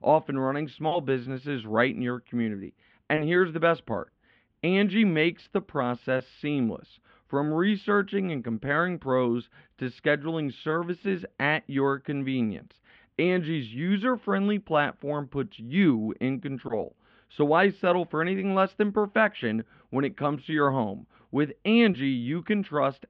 often running small businesses right in your community. And here's the best part. Angie makes the process seamless from researching and comparing pros to scheduling services at your convenience. Angie's user friendly platform puts you in control. So why settle for anything less than perfection when it comes to your home? With Angie, you can trust